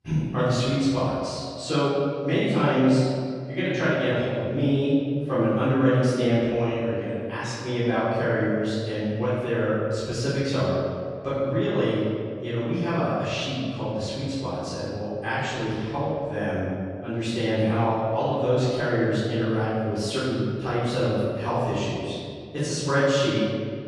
are the sweet spots. So many times you're gonna try to get a hold of me from an underwriting standpoint, or you're gonna ask me about carriers and what their specifics are, but really you know we have a, a sheet called the sweet spots that will actually help them understand how all of those carriers interact with certain types of health issues it's a spreadsheet